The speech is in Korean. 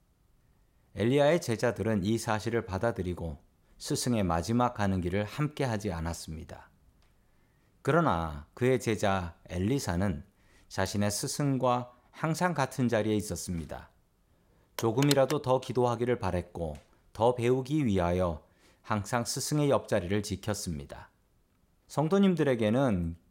엘리야의 제자들은 이 사실을 받아들이고 스승의 마지막 가는 길을 함께 하지 않았습니다. 그러나 그의 제자 엘리사는 자신의 스승과 항상 같은 자리에 있었습니다. 조금이라도 더 기도하기를 바랬고, 더 배우기 위하여 항상 스승의 옆자리를 지켰습니다. 성도님들에게는